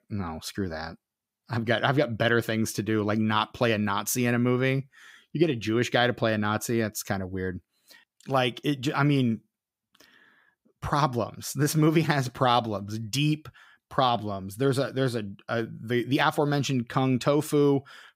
no, screw that. I've got, I've got better things to do. Like not play a Nazi in a movie. You get a Jewish guy to play a Nazi. That's kind of weird. Like it I mean, problems. This movie has problems, deep problems. There's a there's a, a the, the aforementioned Kung Tofu,